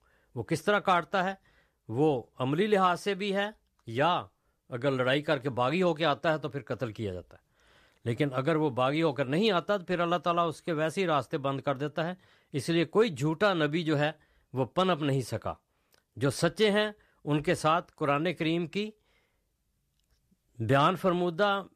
وہ کس طرح کارتا ہے وہ عملی لحاظ سے بھی ہے یا اگر لڑائی کر کے باغی ہو کے آتا ہے تو پھر قتل کیا جاتا ہے لیکن اگر وہ باغی ہو کر نہیں آتا تو پھر اللہ تعالیٰ اس کے ویسی راستے بند کر دیتا ہے اس لئے کوئی جھوٹا نبی جو ہے وہ پنپ نہیں سکا جو سچے ہیں ان کے ساتھ قرآن کریم کی بیان فرمودہ